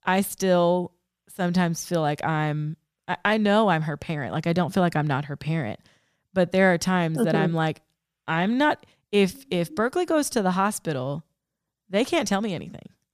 i still sometimes feel like i'm i, I know i'm her parent like i don't feel like i'm not her parent but there are times okay. that i'm like i'm not if if berkeley goes to the hospital they can't tell me anything